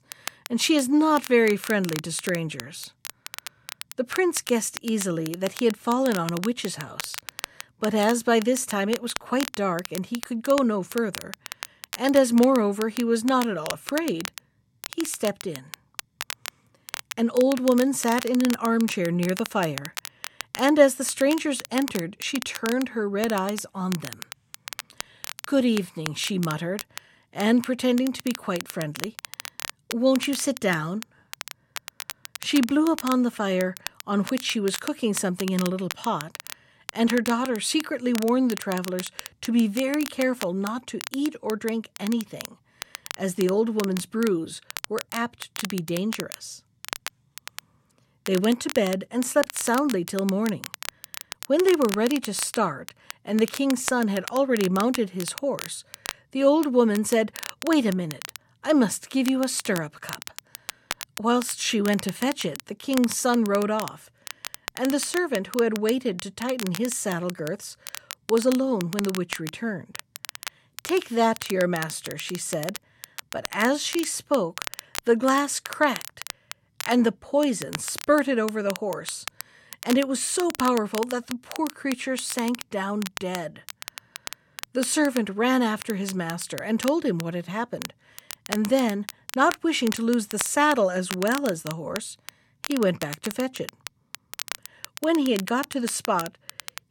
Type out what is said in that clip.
and she is not very friendly to strangers. the prince guessed easily that he had fallen on a witch's house but as by this time it was quite dark and he could go no further and as moreover he was not at all afraid he stepped in an old woman sat in an armchair near the fire and as the strangers entered she turned her red eyes on them good evening she muttered and pretending to be quite friendly won't you sit down. she blew upon the fire on which she was cooking something in a little pot and her daughter secretly warned the travellers to be very careful not to eat or drink anything as the old woman's bruise were apt to be dangerous they went to bed and slept soundly till morning when they were ready to start and the king's son had already mounted his horse the old woman said wait a minute i must give you a stirrup cup whilst she went to fetch it the king's son rode off and the servant who had waited to tighten his saddle girths was alone when the witch returned take that to your master she said but as she spoke the glass cracked, and the poison spurted over the horse, and it was so powerful that the poor creature sank down dead. The servant ran after his master and told him what had happened, and then, not wishing to lose the saddle as well as the horse, he went back to fetch it. When he had got to the spot,